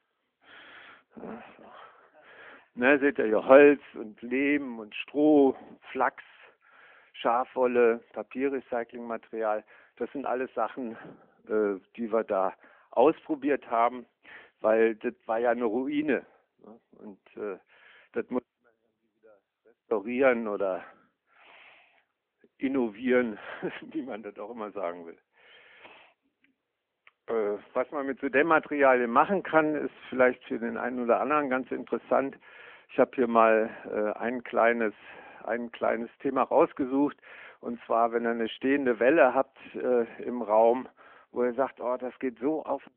Seht ihr hier Holz und Lehm und Stroh, Flachs, Schafwolle, Papierrecyclingmaterial? Das sind alles Sachen, äh, die wir da ausprobiert haben, weil das war ja eine Ruine. Und äh, das muss oder innovieren, wie man das auch immer sagen will. Äh, was man mit so Dämmmaterialien machen kann, ist vielleicht für den einen oder anderen ganz interessant. Ich habe hier mal äh, ein, kleines, ein kleines Thema rausgesucht und zwar, wenn ihr eine stehende Welle habt äh, im Raum, wo ihr sagt, oh, das geht so auf den